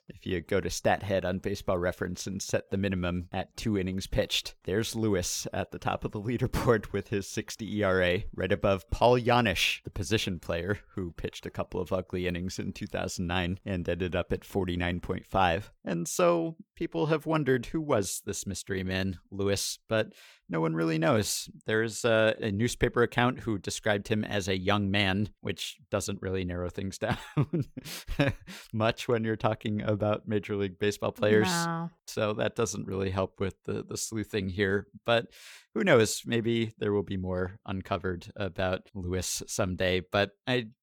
if you go to stathead on baseball reference and set the minimum at two innings pitched there's lewis at the top of the leaderboard with his 60 era right above paul yanish the position player who pitched a couple of ugly innings in 2009 and ended up at 49.5 and so people have wondered who was this mystery man lewis but no one really knows. There is a, a newspaper account who described him as a young man, which doesn't really narrow things down much when you're talking about Major League Baseball players. No. So that doesn't really help with the, the sleuthing here. But who knows? Maybe there will be more uncovered about Lewis someday. But I